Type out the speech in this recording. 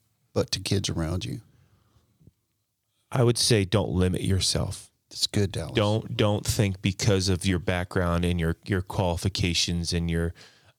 but to kids around you? I would say don't limit yourself. It's good, Dallas. Don't, don't think because of your background and your, your qualifications and your